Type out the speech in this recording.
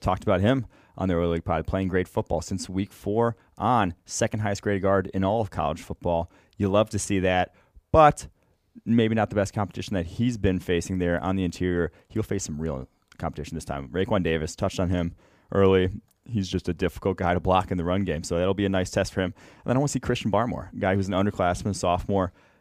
talked about him on the Early League pod playing great football since week four on, second highest grade guard in all of college football. You love to see that, but maybe not the best competition that he's been facing there on the interior. He'll face some real Competition this time. Raekwon Davis touched on him early. He's just a difficult guy to block in the run game, so that'll be a nice test for him. And then I want to see Christian Barmore, a guy who's an underclassman, sophomore,